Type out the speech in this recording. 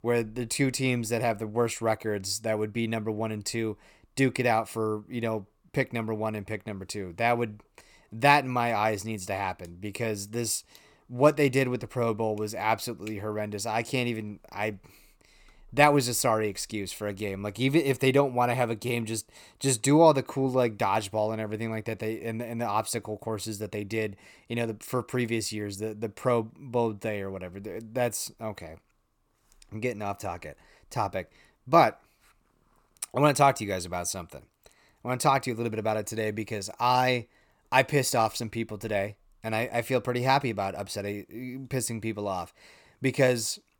where the two teams that have the worst records that would be number one and two duke it out for, you know, pick number one and pick number two. That would, that in my eyes needs to happen because this, what they did with the Pro Bowl was absolutely horrendous. I can't even, I, that was a sorry excuse for a game like even if they don't want to have a game just, just do all the cool like dodgeball and everything like that they in and, and the obstacle courses that they did you know the, for previous years the the pro bowl day or whatever that's okay i'm getting off topic, topic but i want to talk to you guys about something i want to talk to you a little bit about it today because i I pissed off some people today and i, I feel pretty happy about upsetting pissing people off because